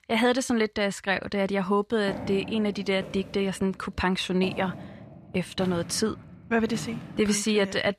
jeg havde det sådan lidt, da jeg skrev det, at jeg håbede, at det er en af de der digte, jeg sådan kunne pensionere efter noget tid. Hvad vil det sige? Det vil at sige, at, at